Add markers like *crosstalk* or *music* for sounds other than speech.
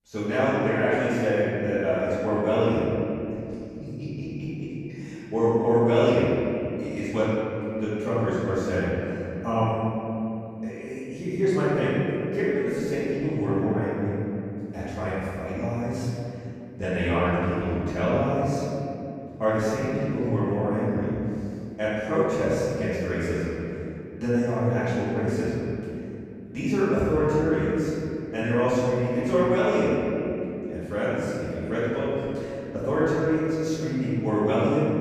So now they're actually saying that uh, it's Orwellian. *laughs* or Orwellian is what the Trumpers are saying. Um, here's my thing. Do you ever notice the same people who are more angry at trying to fight lies than they are at the people who tell lies? Are the same people who are more angry at protests against racism than they are at actual racism? These are authoritarians, and they're all screaming, It's Orwellian! And friends, if you've read the book, Authoritarians Screaming Orwellian